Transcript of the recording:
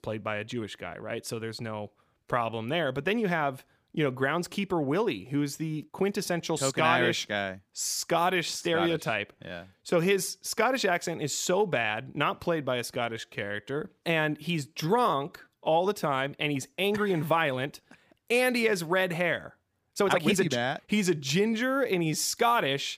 played by a Jewish guy, right? So there's no problem there. But then you have, you know, groundskeeper Willie, who's the quintessential Token Scottish Irish guy. Scottish stereotype. Scottish. Yeah. So his Scottish accent is so bad, not played by a Scottish character, and he's drunk all the time and he's angry and violent and he has red hair. So it's I like he's a he's a ginger and he's Scottish